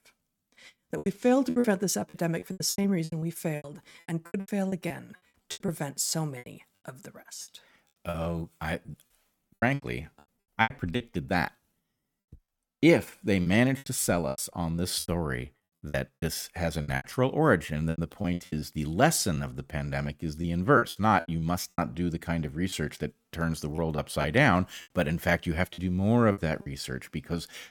That we failed to prevent this epidemic for the same reason we failed and could fail again to prevent so many of the rest. Oh uh, I frankly, I predicted that. If they manage to sell us on this story that this has a natural origin, then the point is the lesson of the pandemic is the inverse. not you must not do the kind of research that turns the world upside down, but in fact, you have to do more of that research because